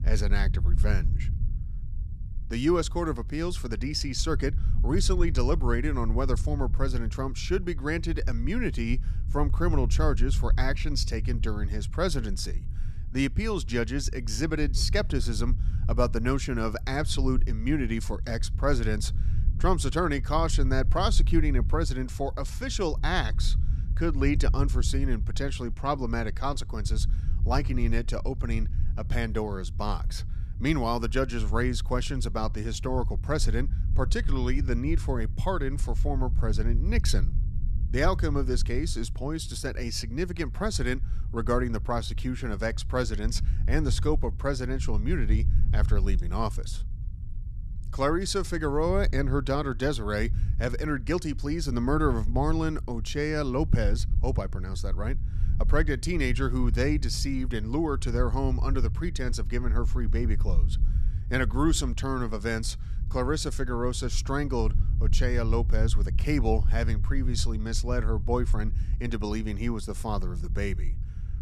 as an act of revenge. The U.S. Court of Appeals for the D.C. Circuit recently deliberated on whether former President Trump should be granted immunity from criminal charges for actions taken during his presidency. The appeals judges exhibited skepticism about the notion of absolute immunity for ex presidents. Trump's attorney cautioned that prosecuting a president for official acts could lead to unforeseen and potentially problematic consequences, likening it to opening a Pandora's box. Meanwhile, the judges raised questions about the historical precedent, particularly the need for a pardon for former President Nixon the outcome of this case is poised to set a significant precedent regarding the prosecution of ex-presidents and the scope of presidential immunity after leaving office clarissa figueroa and her daughter desiree have entered guilty pleas in the murder of marlon ochea lopez hope i pronounced that right a pregnant teenager who they deceived and lured to their home under the pretense of giving her free baby clothes. In a gruesome turn of events, Clarissa Figueroa strangled Ochea Lopez with a cable, having previously misled her boyfriend into believing he was the father of the baby.